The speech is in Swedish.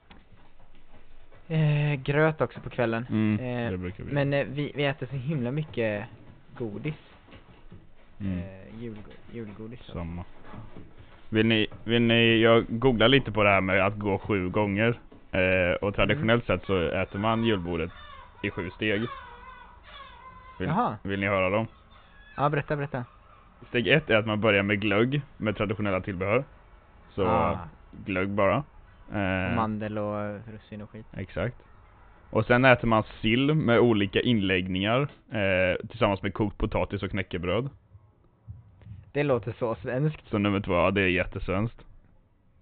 Eh, gröt också på kvällen mm, eh, det vi Men eh, vi, vi äter så himla mycket Godis mm. eh, julgo- Julgodis Samma alltså. Vill ni, vill ni, jag googlar lite på det här med att gå sju gånger eh, Och traditionellt mm. sett så äter man julbordet I sju steg vill, Jaha. vill ni höra dem? Ja, berätta, berätta Steg ett är att man börjar med glögg med traditionella tillbehör Så ah. glögg bara Eh, och mandel och russin och skit. Exakt. Och sen äter man sill med olika inläggningar eh, Tillsammans med kokt potatis och knäckebröd. Det låter så svenskt. Så nummer två, ja, det är jättesvenskt.